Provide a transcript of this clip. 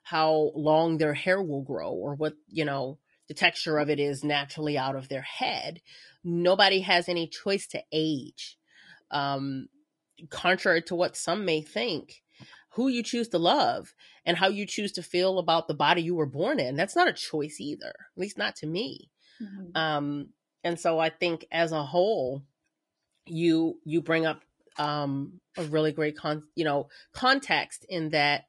how long their hair will grow or what, you know, the texture of it is naturally out of their head. Nobody has any choice to age. Um, contrary to what some may think. Who you choose to love and how you choose to feel about the body you were born in—that's not a choice either, at least not to me. Mm-hmm. Um, and so I think, as a whole, you you bring up um, a really great, con- you know, context in that